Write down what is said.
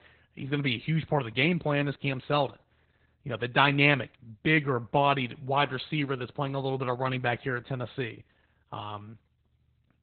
he's going to be a huge part of the game plan is Cam Seldon. You know, the dynamic, bigger bodied wide receiver that's playing a little bit of running back here at Tennessee. Um,